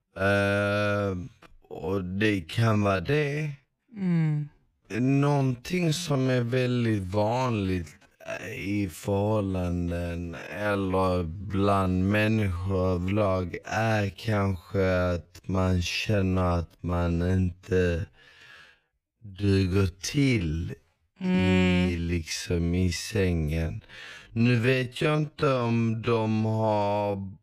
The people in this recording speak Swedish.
Mm. Uh, och det kan vara det. Mm. Någonting som är väldigt vanligt i förhållanden eller bland människor av lag är kanske att man känner att man inte du går till i, mm. liksom, i sängen. Nu vet jag inte om de har,